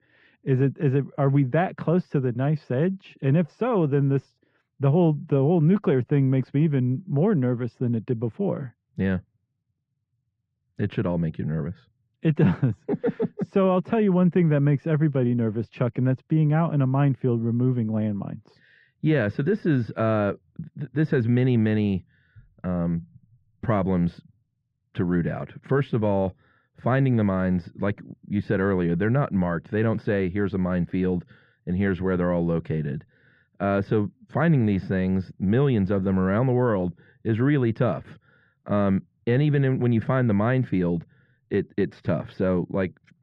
is it is it are we that close to the knife's edge? And if so, then this the whole the whole nuclear thing makes me even more nervous than it did before. Yeah, it should all make you nervous it does so i'll tell you one thing that makes everybody nervous chuck and that's being out in a minefield removing landmines yeah so this is uh, th- this has many many um, problems to root out first of all finding the mines like you said earlier they're not marked they don't say here's a minefield and here's where they're all located uh, so finding these things millions of them around the world is really tough um, and even in, when you find the minefield it, it's tough. So, like,